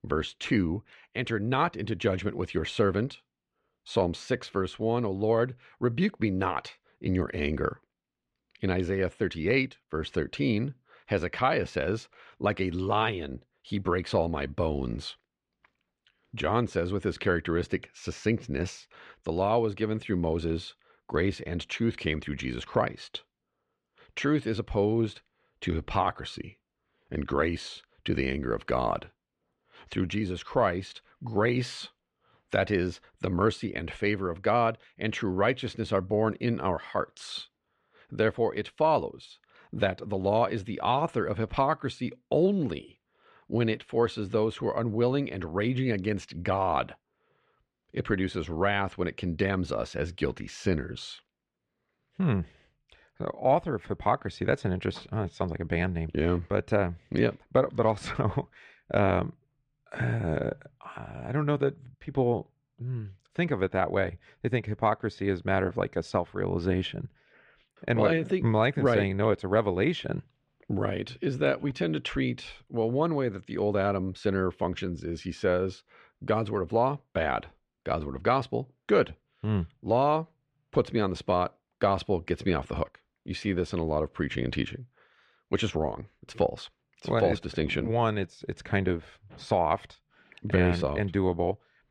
verse 2, enter not into judgment with your servant. Psalm 6, verse 1, O Lord, rebuke me not in your anger. In Isaiah 38, verse 13, Hezekiah says, like a lion he breaks all my bones. John says with his characteristic succinctness, the law was given through Moses, grace and truth came through Jesus Christ. Truth is opposed to hypocrisy. And grace to the anger of God. Through Jesus Christ, grace, that is, the mercy and favor of God, and true righteousness are born in our hearts. Therefore, it follows that the law is the author of hypocrisy only when it forces those who are unwilling and raging against God. It produces wrath when it condemns us as guilty sinners. Hmm author of hypocrisy that's an interest oh, it sounds like a band name yeah but uh yeah but but also um uh, I don't know that people think of it that way they think hypocrisy is a matter of like a self-realization and well, what I think michael right. saying no it's a revelation right is that we tend to treat well one way that the old Adam sinner functions is he says God's word of law bad God's word of gospel good hmm. law puts me on the spot gospel gets me off the hook you see this in a lot of preaching and teaching which is wrong it's false it's a well, false to, distinction one it's it's kind of soft very and, soft, and doable